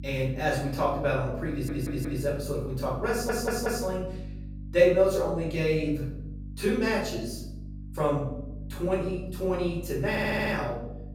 and as we talked about on a previous episode, if we talk wrestling, Dave Meltzer only gave two matches from 2020 to now